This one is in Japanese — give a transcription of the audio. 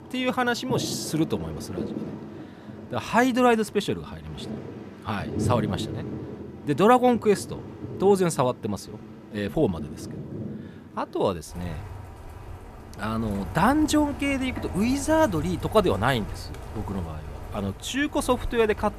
っていう話もすると思います、ラジオで。ハイドライドスペシャルが入りました。はい、触りましたね。で、ドラゴンクエスト、当然触ってますよ。4までですけど。あとはですね、あの、ダンジョン系で行くと、ウィザードリーとかではないんです。僕の場合は。中古ソフトウェアで買